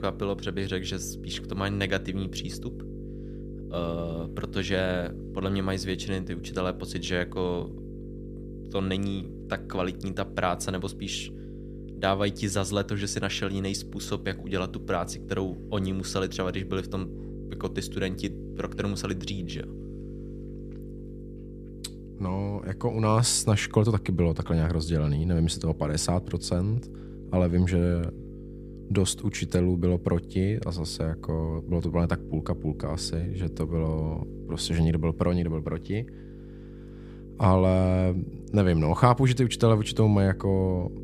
protože bych řekl, že spíš k tomu mají negativní přístup, protože podle mě mají zvětšený ty učitelé pocit, že jako to není tak kvalitní ta práce, nebo spíš dávají ti za zle to, že si našel jiný způsob, jak udělat tu práci, kterou oni museli třeba, když byli v tom jako ty studenti, pro které museli dřít, že? No, jako u nás na škole to taky bylo takhle nějak rozdělený. Nevím, jestli to bylo 50 ale vím, že dost učitelů bylo proti a zase jako bylo to bylo tak půlka, půlka asi, že to bylo prostě, že někdo byl pro, někdo byl proti. Ale nevím, no, chápu, že ty učitelé tomu mají jako